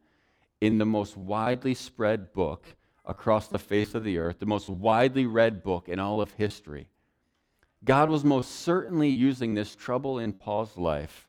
In the most widely spread book across the face of the earth, the most widely read book in all of history, God was most certainly using this trouble in Paul's life